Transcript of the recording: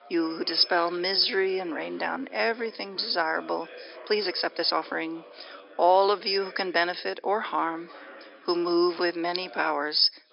You who dispel misery and rain down everything desirable. Please accept this offering. All of you who can benefit or harm, who move with many powers,